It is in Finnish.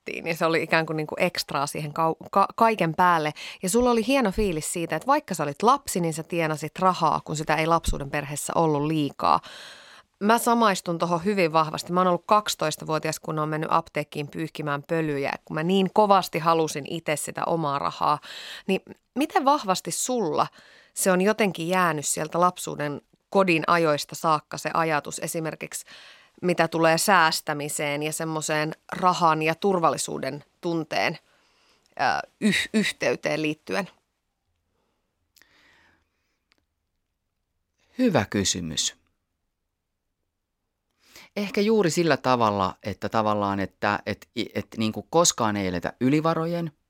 niin se oli ikään kuin, niin kuin ekstraa siihen ka- kaiken päälle. Ja sulla oli hieno fiilis siitä, että vaikka sä olit lapsi, niin sä tienasit rahaa, kun sitä ei lapsuuden perheessä ollut liikaa. Mä samaistun tuohon hyvin vahvasti. Mä oon ollut 12-vuotias, kun on mennyt apteekkiin pyyhkimään pölyjä, kun mä niin kovasti halusin itse sitä omaa rahaa. Niin miten vahvasti sulla se on jotenkin jäänyt sieltä lapsuuden? kodin ajoista saakka se ajatus esimerkiksi, mitä tulee säästämiseen ja semmoiseen rahan ja turvallisuuden tunteen ö, yh- yhteyteen liittyen? Hyvä kysymys. Ehkä juuri sillä tavalla, että tavallaan, että et, et, et niin kuin koskaan ei eletä ylivarojen.